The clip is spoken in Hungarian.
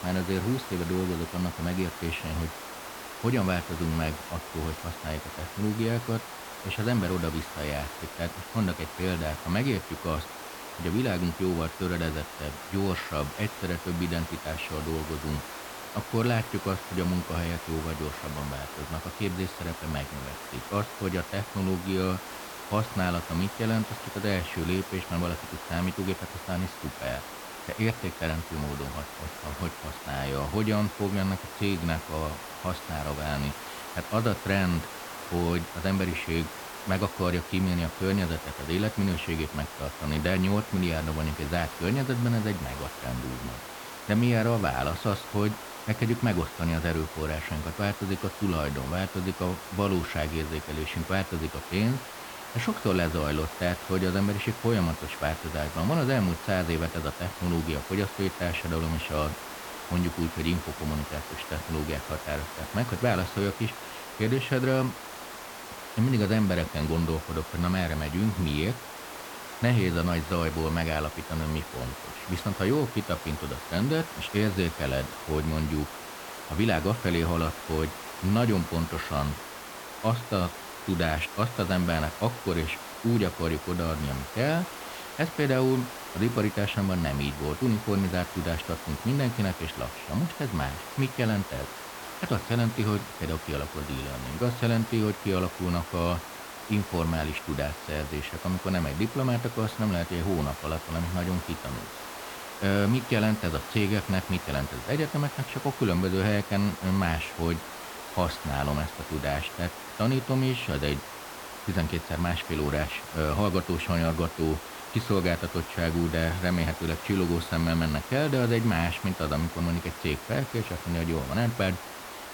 már azért 20 éve dolgozok annak a megértésén, hogy hogyan változunk meg attól, hogy használjuk a technológiákat, és az ember oda-visszajátszik. Tehát most mondok egy példát: ha megértjük azt, hogy a világunk jóval töredezettebb, gyorsabb, egyszerre több identitással dolgozunk, akkor látjuk azt, hogy a munkahelyek jóval gyorsabban változnak. A képzés szerepe megnövekszik. Azt, hogy a technológia használata, mit jelent, az csak az első lépés, mert valaki tud számítógépet használni, szuper de értékteremtő módon, hogy, ha, hogy, használja, hogyan fog ennek a cégnek a hasznára válni. Tehát az a trend, hogy az emberiség meg akarja kimérni a környezetet, az életminőségét megtartani, de 8 milliárd van egy zárt környezetben, ez egy megatrend úgymond. De mi erre a válasz az, hogy Elkezdjük megosztani az erőforrásainkat, változik a tulajdon, változik a valóságérzékelésünk, változik a pénz. Ez sokszor lezajlott, tehát, hogy az emberiség folyamatos változásban van. Az elmúlt száz évet ez a technológia, a fogyasztói társadalom és a mondjuk úgy, hogy infokommunikációs technológiák határozták meg, hogy válaszoljak is kérdésedre. Én mindig az embereken gondolkodok, hogy na merre megyünk, miért, Nehéz a nagy zajból megállapítani, mi fontos. Viszont ha jól kitapintod a trendet, és érzékeled, hogy mondjuk a világ afelé halad, hogy nagyon pontosan azt a tudást, azt az embernek akkor és úgy akarjuk odaadni, ami kell. Ez például az iparításomban nem így volt. Uniformizált tudást adtunk mindenkinek, és lassan. Most ez más. Mit jelent ez? Hát azt jelenti, hogy például kialakul az Azt jelenti, hogy kialakulnak a informális tudásszerzések. Amikor nem egy diplomát, akkor azt nem lehet, hogy egy hónap alatt valamit nagyon kitanulsz. Mit jelent ez a cégeknek, mit jelent ez az egyetemeknek, csak a különböző helyeken hogy használom ezt a tudást. Tehát tanítom is, az egy 12 szer másfél órás hallgató, kiszolgáltatottságú, de remélhetőleg csillogó szemmel mennek el, de az egy más, mint az, amikor mondjuk egy cég felkés, és azt mondja, hogy jól van, Erpad,